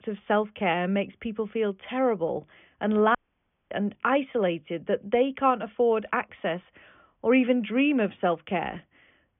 of self care makes people feel terrible and lousy and isolated that they can't afford access or even dream of self care.